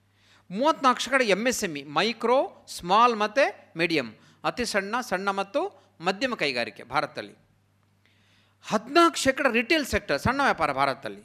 ಮೂವತ್ತ್ನಾಲ್ಕು ಶೇಕಡ M S M E micro small ಮತ್ತು ಮೀಡಿಯಮ್ ಅತಿ ಸಣ್ಣ ಸಣ್ಣ ಮತ್ತು ಮಧ್ಯಮ ಕೈಗಾರಿಕೆ ಭಾರತದಲ್ಲಿ ಹದಿನಾಲ್ಕು ಶೇಕಡ ರಿಟೇಲ್ ಸೆಕ್ಟರ್ ಸಣ್ಣ ವ್ಯಾಪಾರ ಭಾರತದಲ್ಲಿ